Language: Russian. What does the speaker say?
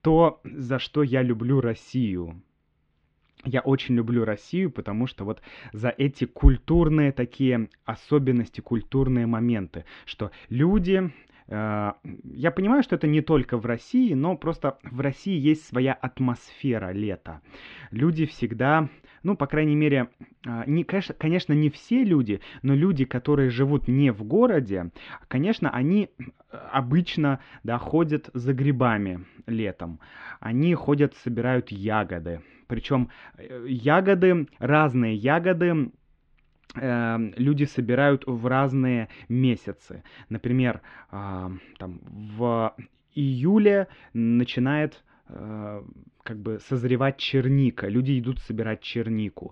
то, за что я люблю Россию. Я очень люблю Россию, потому что вот за эти культурные, такие особенности, культурные моменты, что люди... Я понимаю, что это не только в России, но просто в России есть своя атмосфера лета. Люди всегда, ну, по крайней мере, не конечно, конечно, не все люди, но люди, которые живут не в городе, конечно, они обычно да, ходят за грибами летом. Они ходят, собирают ягоды. Причем ягоды разные ягоды люди собирают в разные месяцы. Например, там, в июле начинает как бы созревать черника. Люди идут собирать чернику.